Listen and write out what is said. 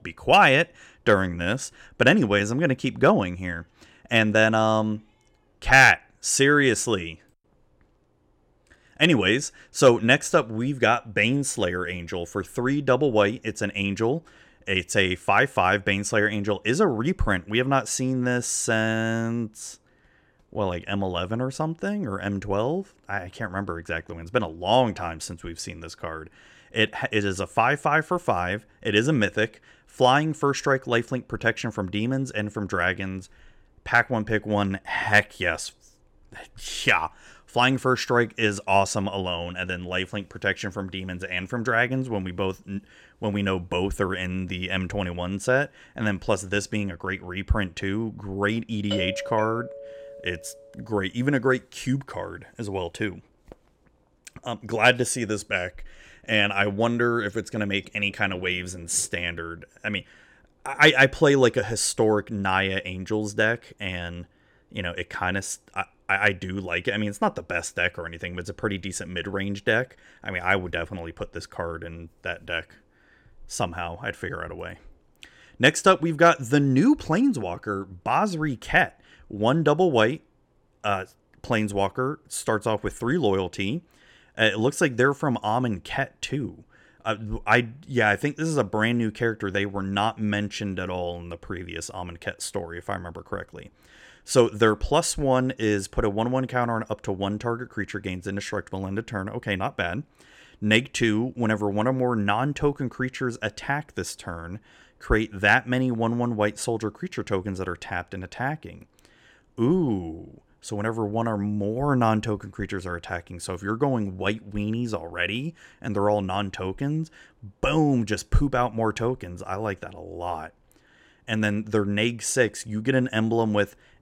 be quiet during this. But anyways, I'm gonna keep going here. And then um Cat, seriously. Anyways, so next up we've got Baneslayer Angel. For three double white, it's an angel. It's a 5-5. Five, five. Baneslayer Angel is a reprint. We have not seen this since, well, like M11 or something, or M12. I can't remember exactly when. It's been a long time since we've seen this card. It, it is a 5-5 five, five for five. It is a mythic. Flying first strike lifelink protection from demons and from dragons. Pack one, pick one. Heck yes, yeah. Flying first strike is awesome alone, and then life link protection from demons and from dragons. When we both, when we know both are in the M twenty one set, and then plus this being a great reprint too, great EDH card. It's great, even a great cube card as well too. I'm glad to see this back, and I wonder if it's going to make any kind of waves in standard. I mean. I, I play like a historic Naya Angels deck, and you know, it kind of st- I, I, I do like it. I mean, it's not the best deck or anything, but it's a pretty decent mid range deck. I mean, I would definitely put this card in that deck somehow. I'd figure out a way. Next up, we've got the new planeswalker Basri Ket, one double white uh, planeswalker, starts off with three loyalty. Uh, it looks like they're from Amon Ket, too. Uh, I yeah I think this is a brand new character. They were not mentioned at all in the previous cat story, if I remember correctly. So their plus one is put a one one counter on up to one target creature. Gains indestructible end a turn. Okay, not bad. Neg two. Whenever one or more non token creatures attack this turn, create that many one one white soldier creature tokens that are tapped and attacking. Ooh. So, whenever one or more non token creatures are attacking. So, if you're going white weenies already and they're all non tokens, boom, just poop out more tokens. I like that a lot. And then their NAG six, you get an emblem with